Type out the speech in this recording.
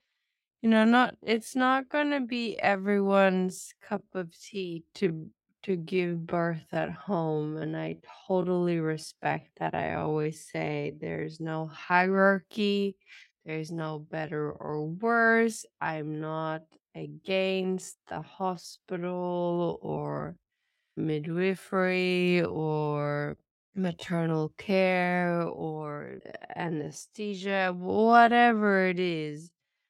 You know, not it's not gonna be everyone's cup of tea to to give birth at home. And I totally respect that. I always say there's no hierarchy, there's no better or worse. I'm not against the hospital or midwifery or maternal care or anesthesia, whatever it is.